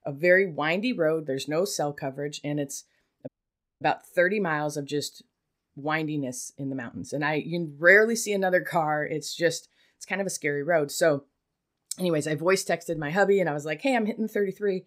a very windy road. There's no cell coverage and it's about 30 miles of just windiness in the mountains. And I you rarely see another car. It's just, it's kind of a scary road. So anyways, I voice texted my hubby and I was like, Hey, I'm hitting